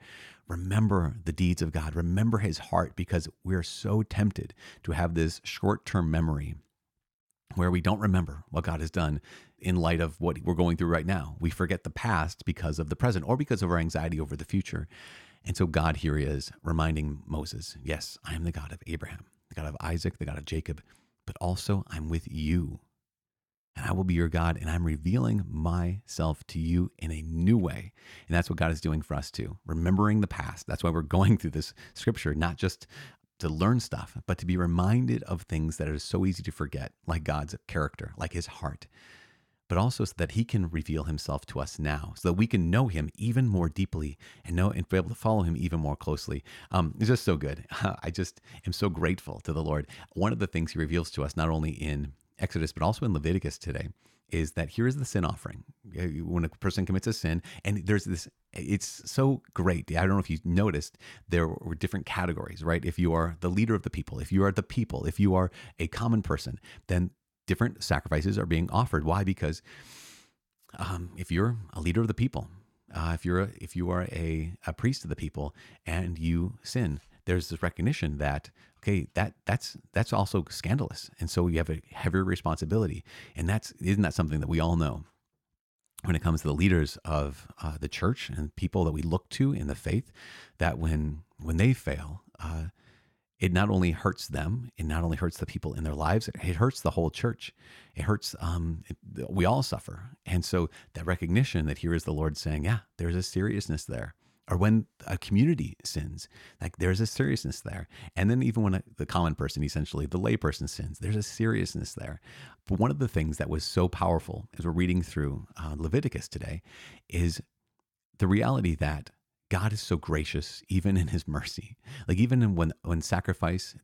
Remember the deeds of God. Remember his heart because we're so tempted to have this short-term memory where we don't remember what God has done in light of what we're going through right now. We forget the past because of the present or because of our anxiety over the future. And so, God here he is reminding Moses, yes, I am the God of Abraham, the God of Isaac, the God of Jacob, but also I'm with you. And I will be your God, and I'm revealing myself to you in a new way. And that's what God is doing for us, too, remembering the past. That's why we're going through this scripture, not just to learn stuff, but to be reminded of things that are so easy to forget, like God's character, like his heart. But also so that he can reveal himself to us now, so that we can know him even more deeply and know and be able to follow him even more closely. Um, it's just so good. I just am so grateful to the Lord. One of the things he reveals to us, not only in Exodus but also in Leviticus today, is that here is the sin offering. When a person commits a sin, and there's this, it's so great. I don't know if you noticed there were different categories, right? If you are the leader of the people, if you are the people, if you are a common person, then. Different sacrifices are being offered. Why? Because um, if you're a leader of the people, uh, if you're a, if you are a, a priest of the people, and you sin, there's this recognition that okay, that that's that's also scandalous, and so you have a heavier responsibility. And that's isn't that something that we all know when it comes to the leaders of uh, the church and people that we look to in the faith that when when they fail. Uh, it not only hurts them, it not only hurts the people in their lives, it hurts the whole church. It hurts, um, it, we all suffer. And so that recognition that here is the Lord saying, yeah, there's a seriousness there. Or when a community sins, like there's a seriousness there. And then even when a, the common person, essentially the lay person sins, there's a seriousness there. But one of the things that was so powerful as we're reading through uh, Leviticus today is the reality that god is so gracious even in his mercy like even in when when sacrifice